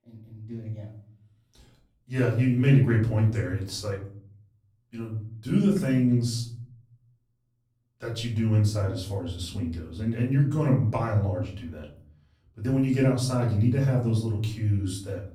and, and do it again, yeah, you, you made a great point there. It's like you know do the things that you do inside as far as the swing goes and and you're gonna by and large do that, but then when you get outside you need to have those little cues that